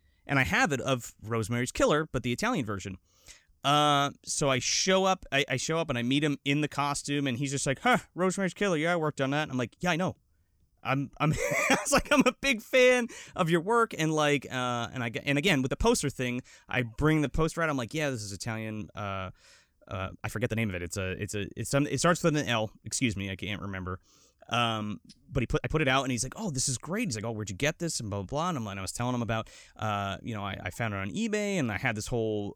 And I have it of Rosemary's Killer, but the Italian version. Uh, so I show up. I, I show up, and I meet him in the costume, and he's just like, "Huh, Rosemary's Killer? Yeah, I worked on that." And I'm like, "Yeah, I know. I'm, I'm. I was like, I'm a big fan of your work, and like, uh, and I, and again with the poster thing, I bring the poster out. I'm like, Yeah, this is Italian. Uh, uh, I forget the name of it. It's a, it's a, it's some. It starts with an L. Excuse me, I can't remember. Um. But he put I put it out, and he's like, "Oh, this is great." He's like, "Oh, where'd you get this?" And blah blah. blah. And I'm like, I was telling him about, uh, you know, I, I found it on eBay, and I had this whole